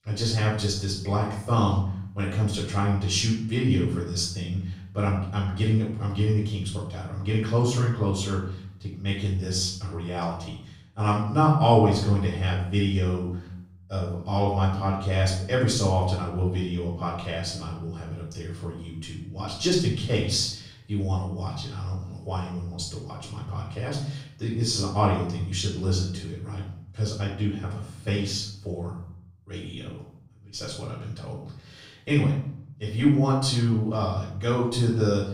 I just have just this black thumb. When it comes to trying to shoot video for this thing, but I'm I'm getting I'm getting the kinks worked out. I'm getting closer and closer to making this a reality. And I'm not always going to have video of all of my podcasts, but every so often I will video a podcast and I will have it up there for you to watch, just in case you want to watch it. I don't know why anyone wants to watch my podcast. This is an audio thing. You should listen to it, right? Because I do have a face for radio that's what i've been told anyway if you want to uh, go to the